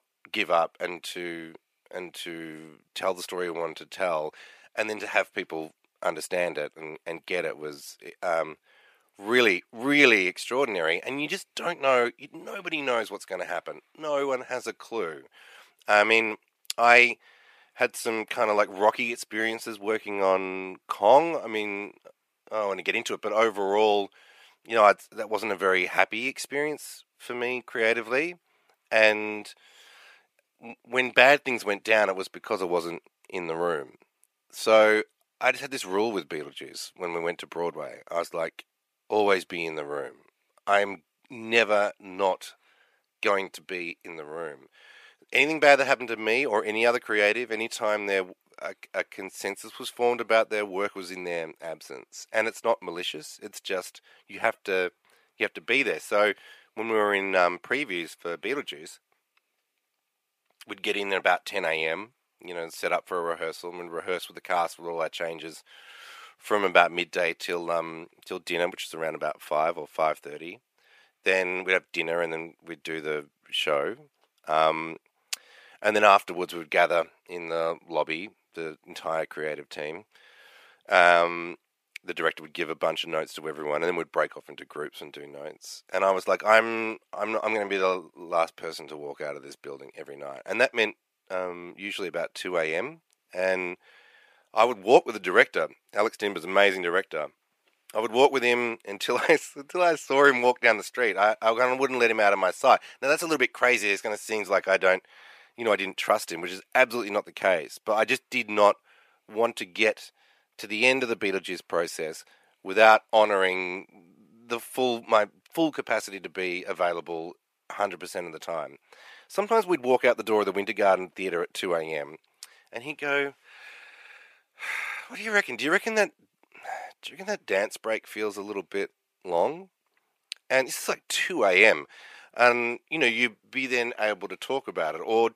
give up and to and to tell the story you wanted to tell, and then to have people. Understand it and, and get it was um, really, really extraordinary. And you just don't know, you, nobody knows what's going to happen. No one has a clue. I mean, I had some kind of like rocky experiences working on Kong. I mean, I don't want to get into it, but overall, you know, I'd, that wasn't a very happy experience for me creatively. And when bad things went down, it was because I wasn't in the room. So, I just had this rule with Beetlejuice when we went to Broadway. I was like, "Always be in the room. I am never not going to be in the room." Anything bad that happened to me or any other creative, any time there a, a consensus was formed about their work was in their absence, and it's not malicious. It's just you have to you have to be there. So when we were in um, previews for Beetlejuice, we'd get in there about ten a.m you know set up for a rehearsal and we'd rehearse with the cast with all our changes from about midday till um till dinner which is around about five or five thirty. then we'd have dinner and then we'd do the show um and then afterwards we'd gather in the lobby the entire creative team um the director would give a bunch of notes to everyone and then we'd break off into groups and do notes and I was like I'm'm I'm, I'm gonna be the last person to walk out of this building every night and that meant um, usually about two a.m. and I would walk with the director. Alex Timber's amazing director. I would walk with him until I until I saw him walk down the street. I, I wouldn't let him out of my sight. Now that's a little bit crazy. It's going kind to of seem like I don't, you know, I didn't trust him, which is absolutely not the case. But I just did not want to get to the end of the Beetlejuice process without honoring the full my full capacity to be available hundred percent of the time. Sometimes we'd walk out the door of the Winter Garden Theatre at 2 a.m. and he'd go, "What do you reckon? Do you reckon that do you reckon that dance break feels a little bit long?" And it's like 2 a.m. And you know, you'd be then able to talk about it or